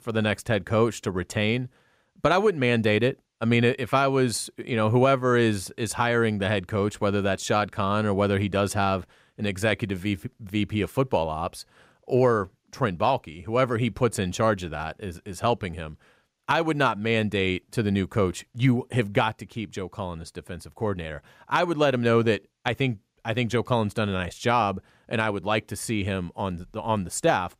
for the next head coach to retain but i wouldn't mandate it i mean if i was you know whoever is is hiring the head coach whether that's shad Khan or whether he does have an executive v- vp of football ops or trent balky whoever he puts in charge of that is is helping him i would not mandate to the new coach you have got to keep joe cullen as defensive coordinator i would let him know that i think I think Joe Cullen's done a nice job, and I would like to see him on the, on the staff.